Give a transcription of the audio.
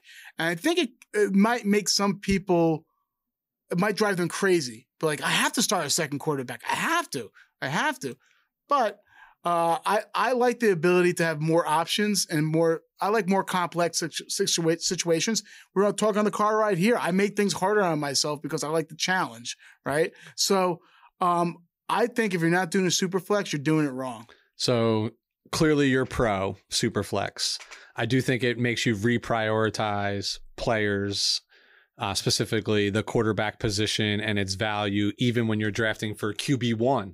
and I think it, it might make some people, it might drive them crazy. But like, I have to start a second quarterback. I have to. I have to. But uh I I like the ability to have more options and more I like more complex situa- situations. We're going talk on the car right here. I make things harder on myself because I like the challenge. Right. So um I think if you're not doing a super flex, you're doing it wrong. So clearly, you're pro super flex. I do think it makes you reprioritize players. Uh, specifically, the quarterback position and its value, even when you're drafting for QB one,